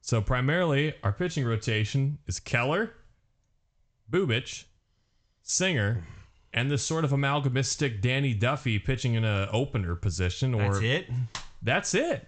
So primarily, our pitching rotation is Keller, Bubich, Singer, and this sort of amalgamistic Danny Duffy pitching in an opener position. Or that's it?